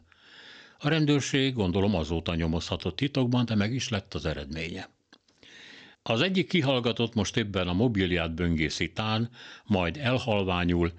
A rendőrség gondolom azóta nyomozhatott titokban, de meg is lett az eredménye. Az egyik kihallgatott most ebben a mobiliát böngészítán, majd elhalványul,